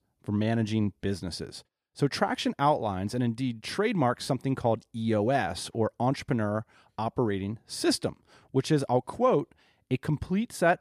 for managing businesses. So, Traction outlines and indeed trademarks something called EOS or Entrepreneur Operating System, which is, I'll quote, a complete set